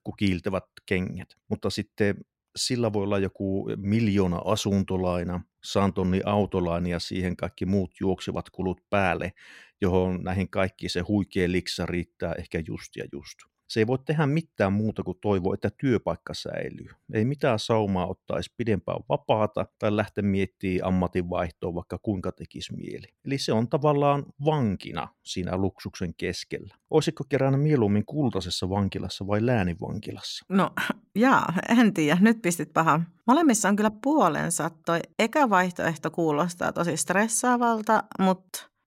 kiiltävät kengät. Mutta sitten sillä voi olla joku miljoona asuntolaina, santoni autolainia autolaina ja siihen kaikki muut juoksevat kulut päälle, johon näihin kaikki se huikea liksa riittää ehkä just ja just. Se ei voi tehdä mitään muuta kuin toivoa, että työpaikka säilyy. Ei mitään saumaa ottaisi pidempään vapaata tai lähteä miettimään ammatinvaihtoa vaikka kuinka tekisi mieli. Eli se on tavallaan vankina siinä luksuksen keskellä. Olisiko kerran mieluummin kultaisessa vankilassa vai läänivankilassa? No jaa, en tiedä. Nyt pistit pahan. Molemmissa on kyllä puolensa. Tuo eka vaihtoehto kuulostaa tosi stressaavalta, mutta